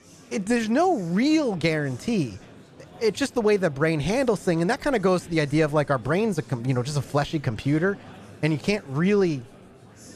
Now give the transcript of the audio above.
it, there's no real guarantee. It's just the way the brain handles thing and that kind of goes to the idea of like our brain's a you know just a fleshy computer, and you can't really.